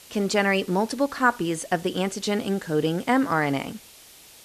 can generate multiple copies of the antigen encoding mRNA.